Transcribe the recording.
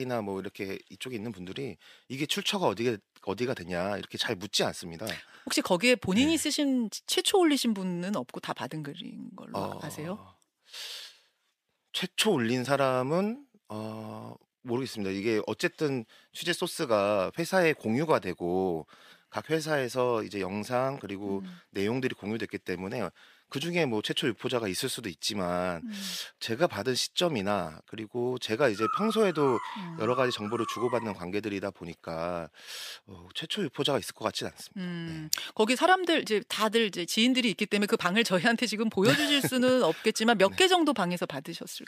뭐 이렇게 이쪽에 있는 분들이 이게 출처가 어디가 어디가 되냐 이렇게 잘 묻지 않습니다. 혹시 거기에 본인이 네. 쓰신 최초 올리신 분은 없고 다 받은 글인 걸로 아세요? 어... 최초 올린 사람은 어... 모르겠습니다. 이게 어쨌든 취재 소스가 회사에 공유가 되고. 각 회사에서 이제 영상 그리고 음. 내용들이 공유됐기 때문에 그 중에 뭐 최초 유포자가 있을 수도 있지만 음. 제가 받은 시점이나 그리고 제가 이제 평소에도 음. 여러 가지 정보를 주고받는 관계들이다 보니까 어, 최초 유포자가 있을 것 같지는 않습니다. 음. 네. 거기 사람들 이제 다들 이제 지인들이 있기 때문에 그 방을 저희한테 지금 보여주실 네. 수는 없겠지만 몇개 네. 정도 방에서